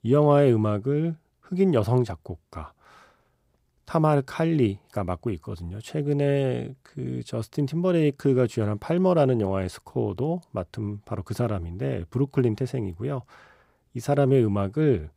이 영화의 음악을 흑인 여성 작곡가 타마르 칼리가 맡고 있거든요. 최근에 그 저스틴 팀버레이크가 주연한 팔머라는 영화의 스코어도 맡은 바로 그 사람인데, 브루클린 태생이고요. 이 사람의 음악을